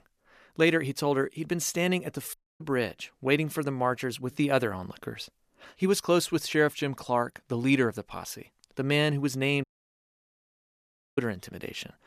Later, he told her he'd been standing at the foot the bridge, waiting for the marchers with the other onlookers. He was close with Sheriff Jim Clark, the leader of the posse, the man who was named voter intimidation,